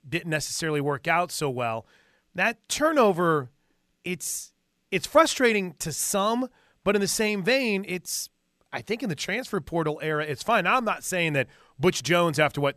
didn't necessarily work out so well. That turnover, it's it's frustrating to some, but in the same vein, it's I think in the transfer portal era it's fine. Now, I'm not saying that Butch Jones, after what,